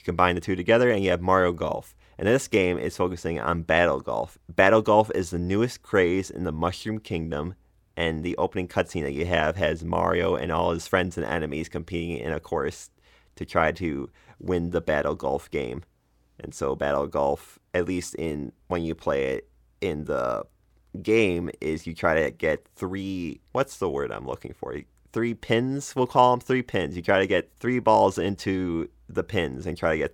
combine the two together and you have Mario Golf. And this game is focusing on Battle Golf. Battle Golf is the newest craze in the Mushroom Kingdom, and the opening cutscene that you have has Mario and all his friends and enemies competing in a course to try to win the Battle Golf game and so battle golf at least in when you play it in the game is you try to get three what's the word i'm looking for three pins we'll call them three pins you try to get three balls into the pins and try to get